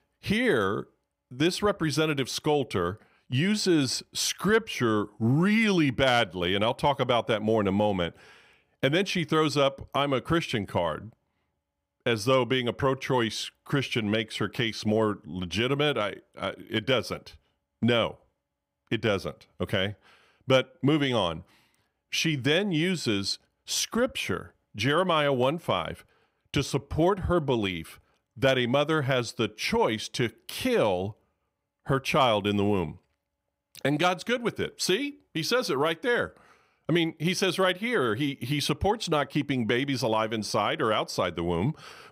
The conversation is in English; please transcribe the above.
here, this representative sculptor uses scripture really badly, and I'll talk about that more in a moment. And then she throws up, I'm a Christian card. As though being a pro-choice Christian makes her case more legitimate, I, I it doesn't. No, it doesn't. Okay. But moving on, she then uses scripture, Jeremiah 1, 5, to support her belief that a mother has the choice to kill her child in the womb. And God's good with it. See? He says it right there. I mean, he says right here, he, he supports not keeping babies alive inside or outside the womb.